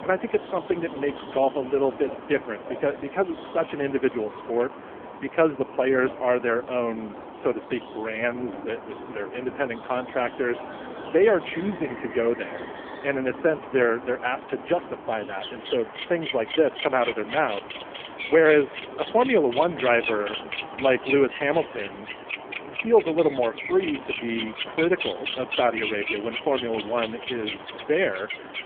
And I think it's something that makes golf a little bit different because, because it's such an individual sport, because the players are their own, so to speak, brands they, they're independent contractors, they are choosing to go there. And in a sense, they're they're asked to justify that. And so things like this come out of their mouths. Whereas a Formula One driver like Lewis Hamilton Feels a little more free to be critical of Saudi Arabia when Formula One is there